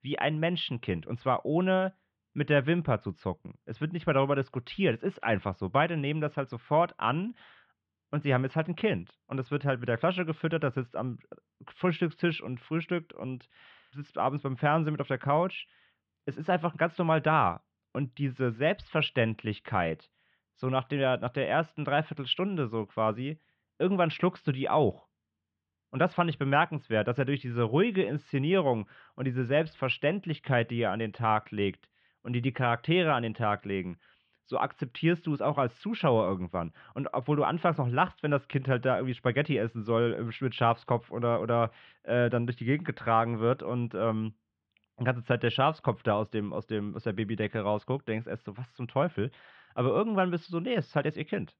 wie ein Menschenkind. Und zwar ohne mit der Wimper zu zucken. Es wird nicht mal darüber diskutiert. Es ist einfach so. Beide nehmen das halt sofort an und sie haben jetzt halt ein Kind. Und das wird halt mit der Flasche gefüttert, das sitzt am Frühstückstisch und frühstückt und sitzt abends beim Fernsehen mit auf der Couch. Es ist einfach ganz normal da. Und diese Selbstverständlichkeit, so nach der, nach der ersten Dreiviertelstunde so quasi, irgendwann schluckst du die auch. Und das fand ich bemerkenswert, dass er durch diese ruhige Inszenierung und diese Selbstverständlichkeit, die er an den Tag legt und die die Charaktere an den Tag legen, so akzeptierst du es auch als Zuschauer irgendwann. Und obwohl du anfangs noch lachst, wenn das Kind halt da irgendwie Spaghetti essen soll mit Schafskopf oder oder äh, dann durch die Gegend getragen wird und ähm die ganze Zeit der Schafskopf da aus dem aus dem aus der Babydecke rausguckt denkst erst so was zum Teufel aber irgendwann bist du so nee, es ist halt jetzt ihr Kind